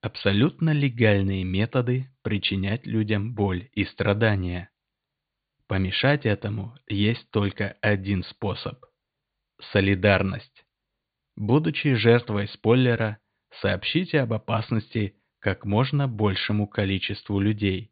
абсолютно легальные методы причинять людям боль и страдания. Помешать этому есть только один способ. Солидарность. Будучи жертвой спойлера, сообщите об опасности как можно большему количеству людей.